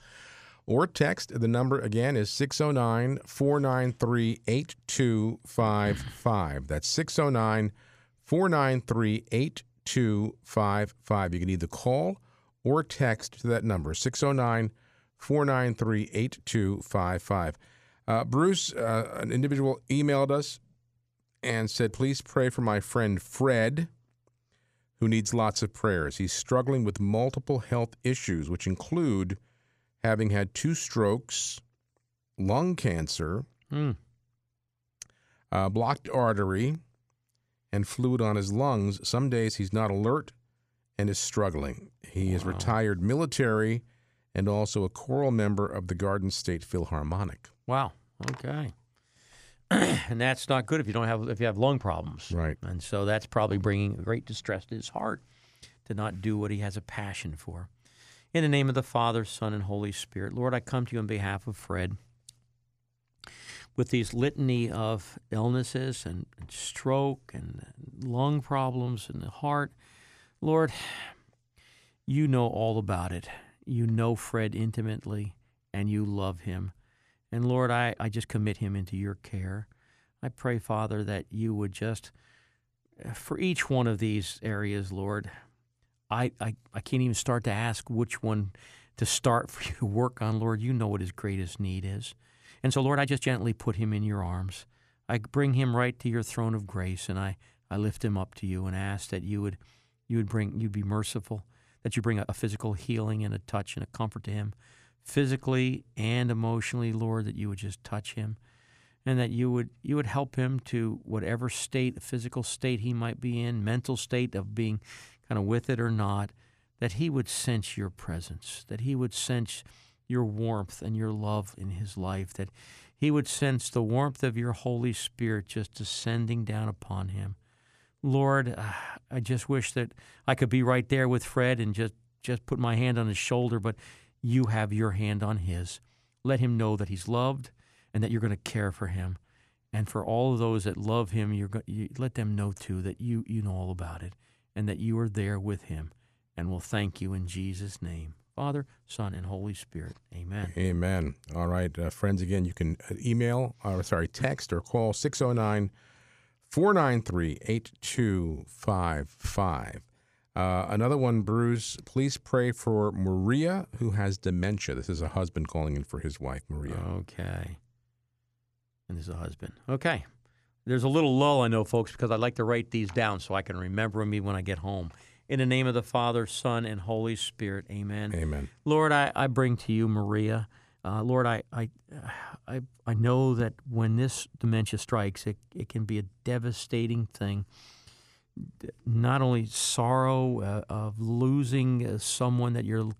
or text, the number again is 609 493 8255. That's 609 493 8255. You can either call or text to that number, 609 493 8255. Bruce, uh, an individual emailed us and said please pray for my friend fred who needs lots of prayers he's struggling with multiple health issues which include having had two strokes lung cancer hmm. uh, blocked artery and fluid on his lungs some days he's not alert and is struggling he wow. is retired military and also a choral member of the garden state philharmonic wow okay and that's not good if you don't have, if you have lung problems, right. And so that's probably bringing great distress to his heart to not do what he has a passion for. In the name of the Father, Son and Holy Spirit. Lord, I come to you in behalf of Fred with these litany of illnesses and stroke and lung problems in the heart. Lord, you know all about it. You know Fred intimately and you love him. And Lord, I, I just commit him into your care. I pray Father, that you would just, for each one of these areas, Lord, I, I, I can't even start to ask which one to start for you to work on, Lord. You know what His greatest need is. And so Lord, I just gently put him in your arms. I bring him right to your throne of grace and I, I lift him up to you and ask that you, would, you would bring, you'd be merciful, that you bring a, a physical healing and a touch and a comfort to him physically and emotionally lord that you would just touch him and that you would you would help him to whatever state physical state he might be in mental state of being kind of with it or not that he would sense your presence that he would sense your warmth and your love in his life that he would sense the warmth of your holy spirit just descending down upon him lord i just wish that i could be right there with fred and just just put my hand on his shoulder but you have your hand on his. Let him know that he's loved and that you're going to care for him. And for all of those that love him, you're go- you let them know, too, that you, you know all about it and that you are there with him and will thank you in Jesus' name. Father, Son, and Holy Spirit, amen. Amen. All right, uh, friends, again, you can email, or sorry, text or call 609-493-8255. Uh, another one bruce please pray for maria who has dementia this is a husband calling in for his wife maria okay and this is a husband okay there's a little lull i know folks because i like to write these down so i can remember me when i get home in the name of the father son and holy spirit amen amen lord i, I bring to you maria uh, lord I, I, I know that when this dementia strikes it, it can be a devastating thing not only sorrow uh, of losing uh, someone that you're